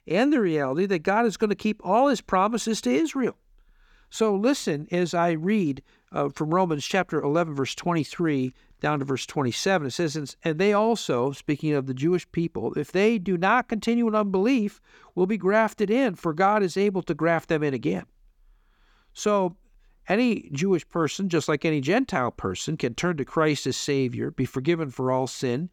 and the reality that God is going to keep all his promises to Israel. So listen as I read uh, from Romans chapter 11 verse 23 down to verse 27. It says and they also speaking of the Jewish people if they do not continue in unbelief will be grafted in for God is able to graft them in again. So any Jewish person, just like any Gentile person, can turn to Christ as Savior, be forgiven for all sin